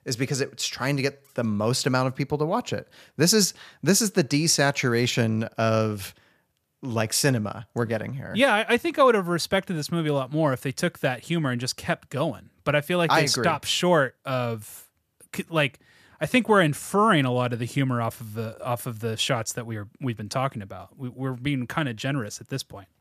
is because it's trying to get the most amount of people to watch it. This is this is the desaturation. Of, like, cinema, we're getting here. Yeah, I, I think I would have respected this movie a lot more if they took that humor and just kept going. But I feel like they stopped short of, like,. I think we're inferring a lot of the humor off of the off of the shots that we are, we've been talking about. We, we're being kind of generous at this point.